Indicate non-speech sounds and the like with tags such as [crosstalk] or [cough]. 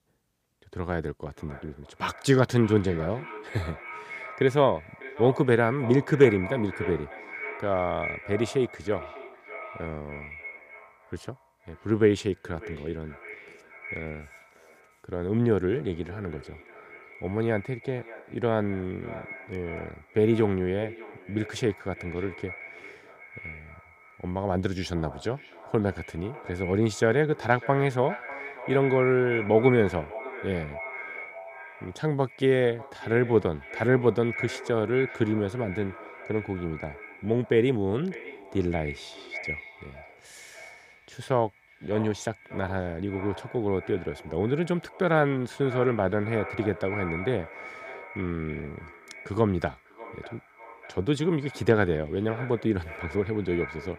들어가야 될것 같은 느낌이 드네요. 막지 같은 존재인가요? [laughs] 그래서 원크베리 하면 밀크베리입니다. 밀크베리. 그러니까 베리쉐이크죠. 어. 그렇죠? 예, 루베리 쉐이크 같은 거 이런 어. 그런 음료를 얘기를 하는 거죠. 어머니한테 이렇게 이러한 예, 베리 종류의 밀크쉐이크 같은 거를 이렇게 예, 엄마가 만들어 주셨나 보죠. 폴맥 같으니. 그래서 어린 시절에 그 다락방에서 이런 걸 먹으면서 예. 음, 창 밖에 달을 보던 달을 보던 그 시절을 그리면서 만든 그런 곡입니다. 몽베리 문 딜라이시죠. 예. 추석 연휴 시작 날 이곡을 첫 곡으로 띄워드렸습니다 오늘은 좀 특별한 순서를 마련해 드리겠다고 했는데 음 그겁니다. 예, 좀, 저도 지금 이게 기대가 돼요. 왜냐면한 번도 이런 방송을 해본 적이 없어서